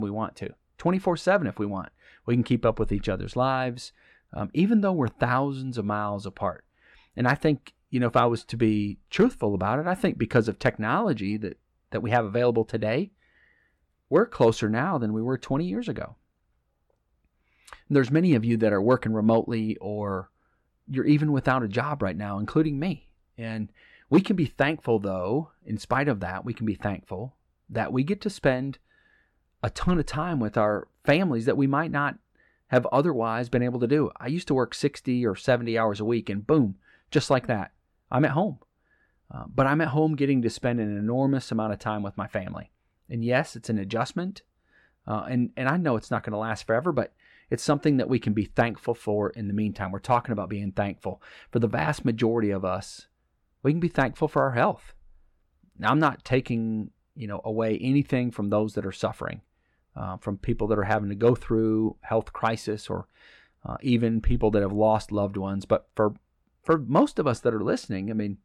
we want to, 24 7 if we want. We can keep up with each other's lives, um, even though we're thousands of miles apart. And I think, you know, if I was to be truthful about it, I think because of technology that, that we have available today, we're closer now than we were 20 years ago. And there's many of you that are working remotely or you're even without a job right now, including me. And we can be thankful, though, in spite of that, we can be thankful that we get to spend a ton of time with our families that we might not have otherwise been able to do. I used to work 60 or 70 hours a week, and boom, just like that. I'm at home, uh, but I'm at home getting to spend an enormous amount of time with my family. And yes, it's an adjustment, uh, and and I know it's not going to last forever. But it's something that we can be thankful for. In the meantime, we're talking about being thankful for the vast majority of us. We can be thankful for our health. Now, I'm not taking you know away anything from those that are suffering, uh, from people that are having to go through health crisis, or uh, even people that have lost loved ones. But for For most of us that are listening, I mean,